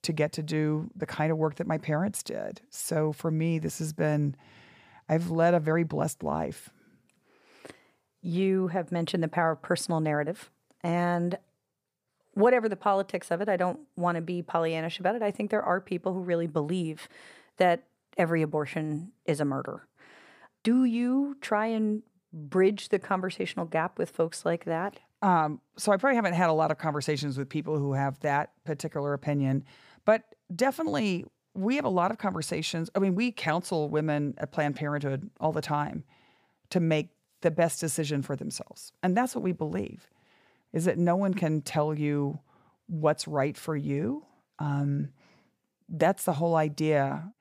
to get to do the kind of work that my parents did so for me this has been i've led a very blessed life you have mentioned the power of personal narrative. And whatever the politics of it, I don't want to be Pollyannish about it. I think there are people who really believe that every abortion is a murder. Do you try and bridge the conversational gap with folks like that? Um, so I probably haven't had a lot of conversations with people who have that particular opinion. But definitely, we have a lot of conversations. I mean, we counsel women at Planned Parenthood all the time to make the best decision for themselves. and that's what we believe, is that no one can tell you what's right for you. Um, that's the whole idea.